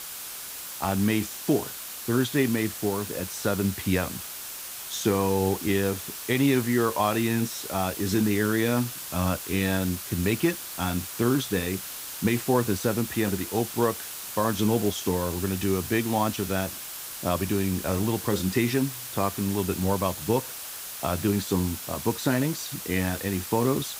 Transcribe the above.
on may 4th thursday may 4th at 7pm so, if any of your audience uh, is in the area uh, and can make it on Thursday, May 4th at 7 p.m. to the Oak Brook Barnes & Noble store, we're going to do a big launch event. I'll be doing a little presentation, talking a little bit more about the book, uh, doing some uh, book signings, and any photos